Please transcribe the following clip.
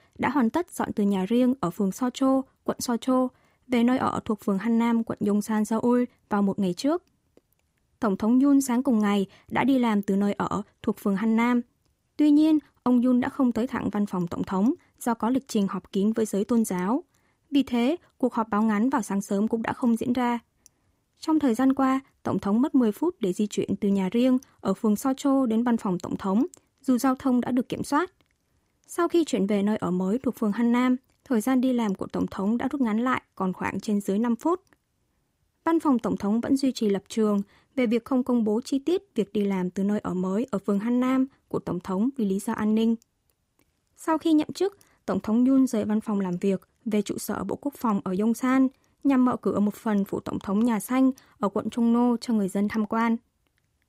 đã hoàn tất dọn từ nhà riêng ở phường Socho, quận Socho, về nơi ở thuộc phường Han Nam, quận Yongsan, Seoul vào một ngày trước. Tổng thống Yoon sáng cùng ngày đã đi làm từ nơi ở thuộc phường Hăn Nam. Tuy nhiên, ông Yoon đã không tới thẳng văn phòng tổng thống do có lịch trình họp kín với giới tôn giáo. Vì thế, cuộc họp báo ngắn vào sáng sớm cũng đã không diễn ra. Trong thời gian qua, Tổng thống mất 10 phút để di chuyển từ nhà riêng ở phường So đến văn phòng Tổng thống, dù giao thông đã được kiểm soát. Sau khi chuyển về nơi ở mới thuộc phường Hân Nam, thời gian đi làm của Tổng thống đã rút ngắn lại còn khoảng trên dưới 5 phút. Văn phòng Tổng thống vẫn duy trì lập trường về việc không công bố chi tiết việc đi làm từ nơi ở mới ở phường Hân Nam của Tổng thống vì lý do an ninh. Sau khi nhậm chức, Tổng thống Yun rời văn phòng làm việc về trụ sở Bộ Quốc phòng ở Yongsan San nhằm mở cửa một phần phủ tổng thống nhà xanh ở quận Trung Nô cho người dân tham quan.